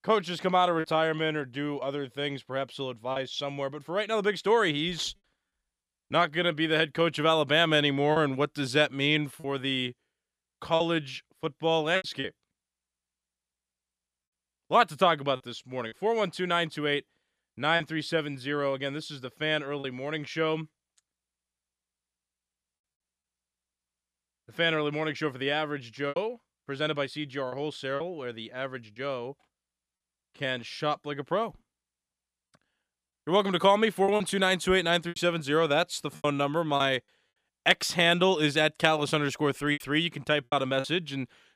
coaches come out of retirement or do other things perhaps he'll advise somewhere but for right now the big story he's not going to be the head coach of alabama anymore and what does that mean for the college football landscape a lot to talk about this morning 4129289370 again this is the fan early morning show the fan early morning show for the average joe Presented by CGR Wholesale, where the average Joe can shop like a pro. You're welcome to call me, 412 928 9370. That's the phone number. My X handle is at Callas underscore three. You can type out a message and